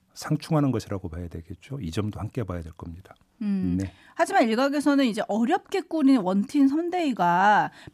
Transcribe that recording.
상충하는 것이라고 봐야 되겠죠. 이 점도 함께 봐야 될 겁니다. 음, 네. 하지만 일각에서는 이제 어렵게 꾸린 원틴 선대이가